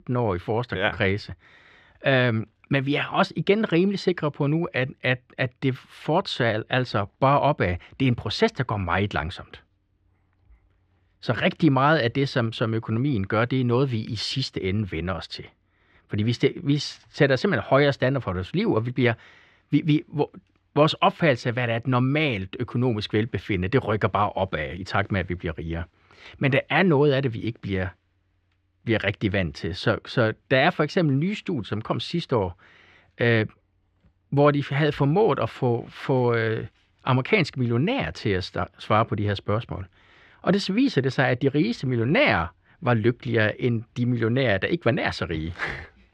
år i forårsdagskredse. Ja. Øhm, men vi er også igen rimelig sikre på nu, at, at, at det fortsat altså bare opad. Det er en proces, der går meget langsomt. Så rigtig meget af det, som, som økonomien gør, det er noget, vi i sidste ende vender os til. Fordi vi hvis sætter hvis hvis simpelthen højere standard for vores liv, og vi bliver... Vi, vi, hvor, Vores opfattelse af, hvad der er et normalt økonomisk velbefindende, det rykker bare opad i takt med, at vi bliver rigere. Men der er noget af det, vi ikke bliver, bliver rigtig vant til. Så, så der er for eksempel en ny studie, som kom sidste år, øh, hvor de havde formået at få, få øh, amerikanske millionærer til at st- svare på de her spørgsmål. Og så viser det sig, at de rigeste millionærer var lykkeligere end de millionærer, der ikke var nær så rige.